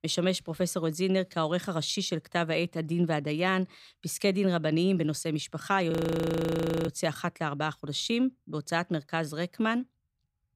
משמש פרופסור רדזינר כעורך הראשי של כתב העת, הדין והדיין, פסקי דין רבניים בנושא משפחה, יוצא אחת לארבעה חודשים, בהוצאת מרכז רקמן,